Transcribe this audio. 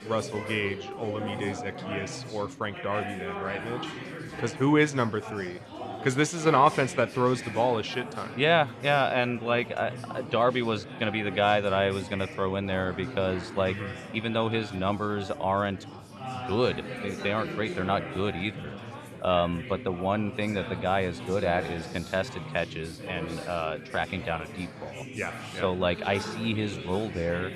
Russell Gage Olamide Zacchius, or Frank Darby then right Mitch because who is number three because this is an offense that throws the ball a shit ton yeah yeah and like I, darby was going to be the guy that i was going to throw in there because like mm-hmm. even though his numbers aren't good they, they aren't great they're not good either um, but the one thing that the guy is good at is contested catches and uh, tracking down a deep ball yeah, yeah so like i see his role there